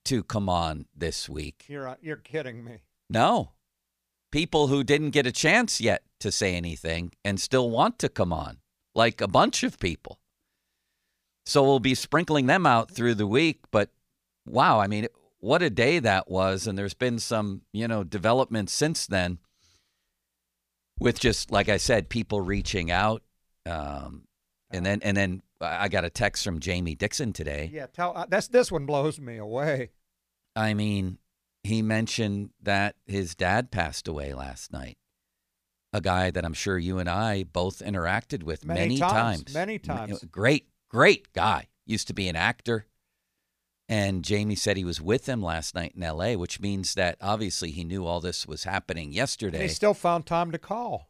to come on this week. You're, uh, you're kidding me. No, people who didn't get a chance yet to say anything and still want to come on, like a bunch of people. So we'll be sprinkling them out through the week. But wow, I mean, what a day that was. And there's been some, you know, development since then with just like i said people reaching out um, and then and then i got a text from jamie dixon today yeah tell uh, that's, this one blows me away i mean he mentioned that his dad passed away last night a guy that i'm sure you and i both interacted with many, many times. times many times great great guy used to be an actor and Jamie said he was with them last night in LA, which means that obviously he knew all this was happening yesterday. And they still found time to call.